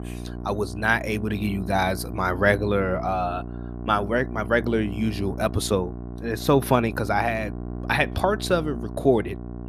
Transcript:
I was not able to give you guys my regular uh my re- my regular usual episode. And it's so funny because I had I had parts of it recorded